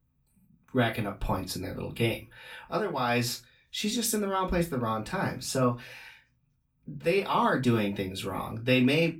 racking up points in their little game otherwise she's just in the wrong place at the wrong time so they are doing things wrong they may